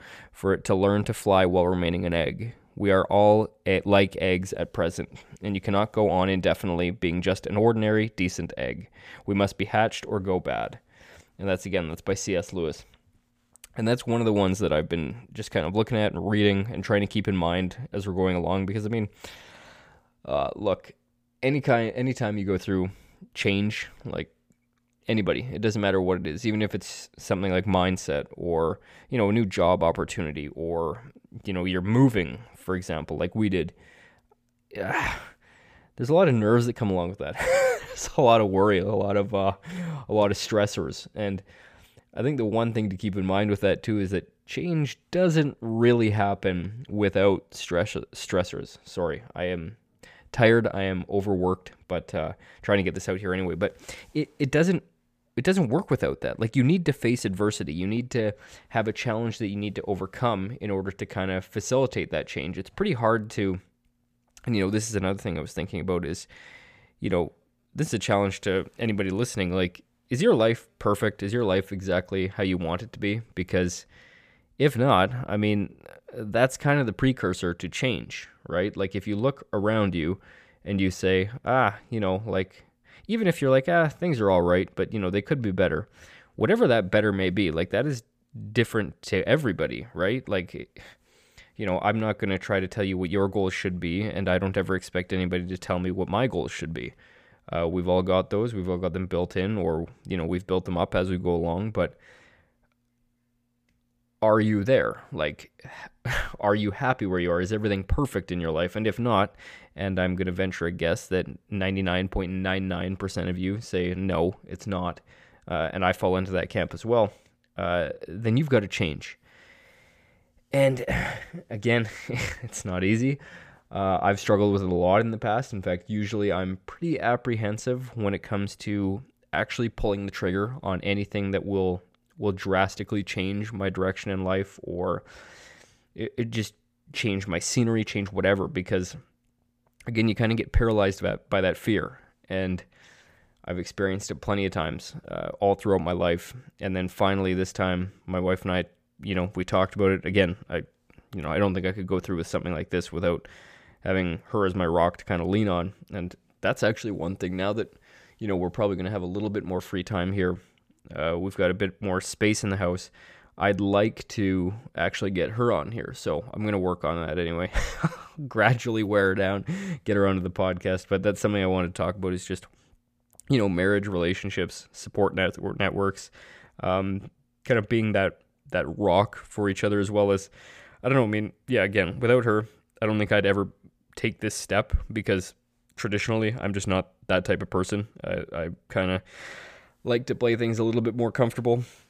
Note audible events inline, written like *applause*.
for it to learn to fly while remaining an egg. We are all like eggs at present, and you cannot go on indefinitely being just an ordinary, decent egg. We must be hatched or go bad. And that's again, that's by C.S. Lewis. And that's one of the ones that I've been just kind of looking at and reading and trying to keep in mind as we're going along. Because I mean, uh, look, any kind, any time you go through change, like anybody, it doesn't matter what it is, even if it's something like mindset or you know a new job opportunity or you know you're moving, for example, like we did. Yeah, there's a lot of nerves that come along with that. *laughs* it's a lot of worry, a lot of uh, a lot of stressors and i think the one thing to keep in mind with that too is that change doesn't really happen without stress stressors sorry i am tired i am overworked but uh, trying to get this out here anyway but it, it doesn't it doesn't work without that like you need to face adversity you need to have a challenge that you need to overcome in order to kind of facilitate that change it's pretty hard to and you know this is another thing i was thinking about is you know this is a challenge to anybody listening like is your life perfect? Is your life exactly how you want it to be? Because if not, I mean, that's kind of the precursor to change, right? Like, if you look around you and you say, ah, you know, like, even if you're like, ah, things are all right, but, you know, they could be better. Whatever that better may be, like, that is different to everybody, right? Like, you know, I'm not going to try to tell you what your goals should be, and I don't ever expect anybody to tell me what my goals should be. Uh, we've all got those. we've all got them built in or, you know, we've built them up as we go along. but are you there? like, are you happy where you are? is everything perfect in your life? and if not, and i'm going to venture a guess that 99.99% of you say no, it's not. Uh, and i fall into that camp as well. Uh, then you've got to change. and, again, *laughs* it's not easy. Uh, I've struggled with it a lot in the past. In fact, usually I'm pretty apprehensive when it comes to actually pulling the trigger on anything that will will drastically change my direction in life, or it, it just change my scenery, change whatever. Because again, you kind of get paralyzed by, by that fear, and I've experienced it plenty of times, uh, all throughout my life. And then finally, this time, my wife and I, you know, we talked about it again. I, you know, I don't think I could go through with something like this without. Having her as my rock to kind of lean on. And that's actually one thing. Now that, you know, we're probably going to have a little bit more free time here, uh, we've got a bit more space in the house. I'd like to actually get her on here. So I'm going to work on that anyway. *laughs* Gradually wear her down, get her onto the podcast. But that's something I want to talk about is just, you know, marriage, relationships, support networks, um, kind of being that that rock for each other, as well as, I don't know. I mean, yeah, again, without her. I don't think I'd ever take this step because traditionally I'm just not that type of person. I, I kind of like to play things a little bit more comfortable,